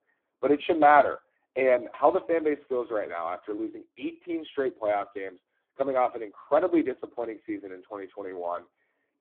but it should matter. And how the fan base feels right now after losing 18 straight playoff games, coming off an incredibly disappointing season in 2021,